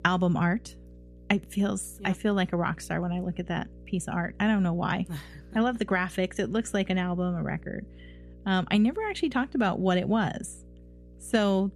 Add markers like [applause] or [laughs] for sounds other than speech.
album art I, feels, yep. I feel like a rock star when I look at that piece of art. I don't know why. [laughs] I love the graphics. It looks like an album, a record. Um, I never actually talked about what it was. So,